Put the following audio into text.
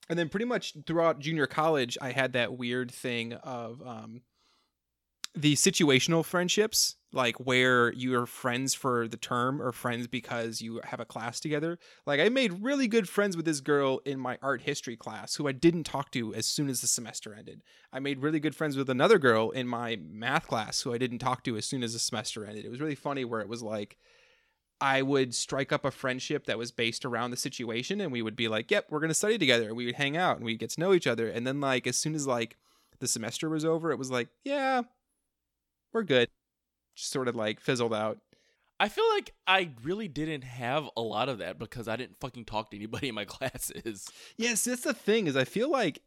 and then pretty much throughout junior college, I had that weird thing of um, the situational friendships like where you're friends for the term or friends because you have a class together like i made really good friends with this girl in my art history class who i didn't talk to as soon as the semester ended i made really good friends with another girl in my math class who i didn't talk to as soon as the semester ended it was really funny where it was like i would strike up a friendship that was based around the situation and we would be like yep we're going to study together and we would hang out and we'd get to know each other and then like as soon as like the semester was over it was like yeah we're good just sort of like fizzled out i feel like i really didn't have a lot of that because i didn't fucking talk to anybody in my classes yes yeah, so that's the thing is i feel like